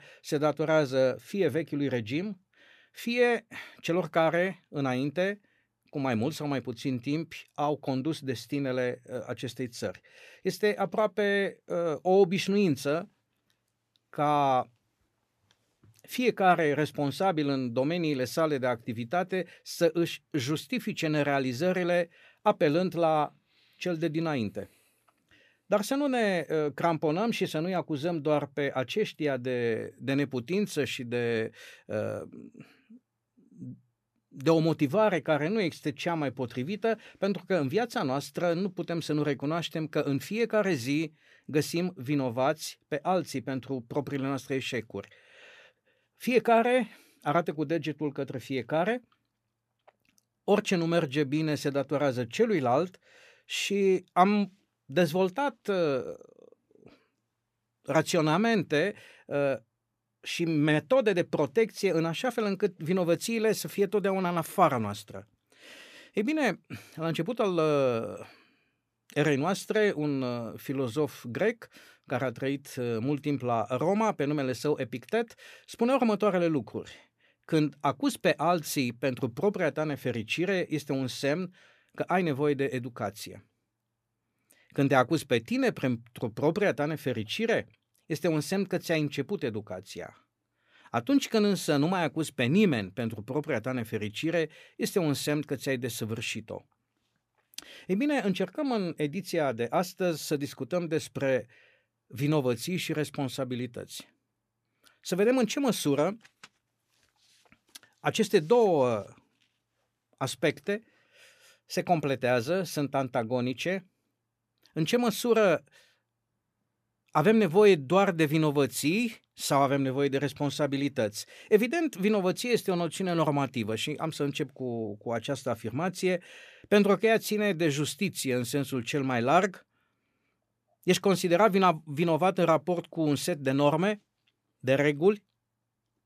se datorează fie vechiului regim, fie celor care, înainte, cu mai mult sau mai puțin timp, au condus destinele acestei țări. Este aproape o obișnuință ca fiecare responsabil în domeniile sale de activitate să își justifice ne realizările apelând la. Cel de dinainte. Dar să nu ne cramponăm și să nu-i acuzăm doar pe aceștia de, de neputință și de, de o motivare care nu este cea mai potrivită, pentru că în viața noastră nu putem să nu recunoaștem că în fiecare zi găsim vinovați pe alții pentru propriile noastre eșecuri. Fiecare arată cu degetul către fiecare, orice nu merge bine se datorează celuilalt și am dezvoltat uh, raționamente uh, și metode de protecție în așa fel încât vinovățiile să fie totdeauna în afara noastră. Ei bine, la început al uh, erei noastre un uh, filozof grec care a trăit uh, mult timp la Roma, pe numele său Epictet, spune următoarele lucruri: când acuz pe alții pentru propria ta nefericire, este un semn Că ai nevoie de educație. Când te acuz pe tine pentru propria ta nefericire, este un semn că ți-ai început educația. Atunci când însă nu mai acuz pe nimeni pentru propria ta nefericire, este un semn că ți-ai săvârșit o Ei bine, încercăm în ediția de astăzi să discutăm despre vinovății și responsabilități. Să vedem în ce măsură aceste două aspecte. Se completează, sunt antagonice. În ce măsură avem nevoie doar de vinovății sau avem nevoie de responsabilități? Evident, vinovăție este o noțiune normativă și am să încep cu, cu această afirmație, pentru că ea ține de justiție în sensul cel mai larg. Ești considerat vinovat în raport cu un set de norme, de reguli